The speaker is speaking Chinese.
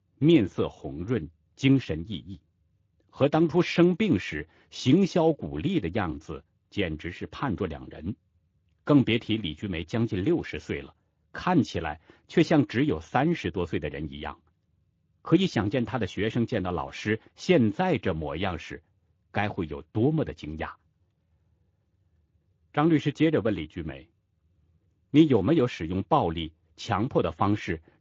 面色红润，精神奕奕，和当初生病时形销骨立的样子简直是判若两人，更别提李菊梅将近六十岁了。看起来却像只有三十多岁的人一样，可以想见他的学生见到老师现在这模样时，该会有多么的惊讶。张律师接着问李菊梅：“你有没有使用暴力、强迫的方式